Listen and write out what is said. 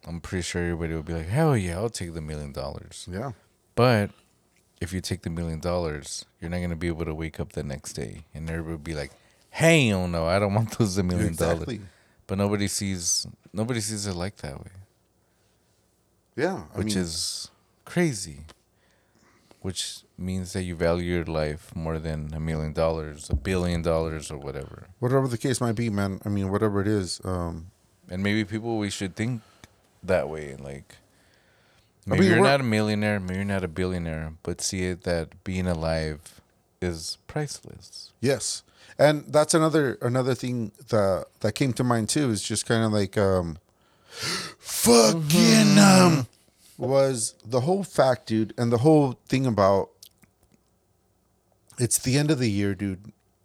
I'm pretty sure everybody would be like, hell yeah, I'll take the million dollars, yeah, but if you take the million dollars, you're not gonna be able to wake up the next day, and everybody would be like, "Hey, oh no, I don't want those a million dollars, but nobody sees nobody sees it like that way, yeah, I which mean- is crazy. Which means that you value your life more than a million dollars, a billion dollars, or whatever. Whatever the case might be, man. I mean, whatever it is. Um, and maybe people, we should think that way. Like, maybe I mean, you're not a millionaire, maybe you're not a billionaire, but see it that being alive is priceless. Yes, and that's another another thing that that came to mind too. Is just kind of like, um, fucking. Mm-hmm. Um, was the whole fact, dude, and the whole thing about it's the end of the year, dude.